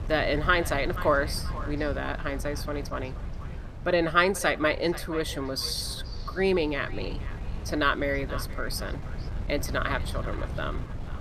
that in hindsight and of course we know that hindsight is 2020 but in hindsight my intuition was screaming at me to not marry this person and to not have children with them